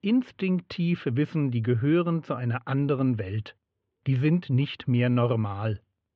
instinktiv wissen, die gehören zu einer anderen Welt, die sind nicht mehr normal.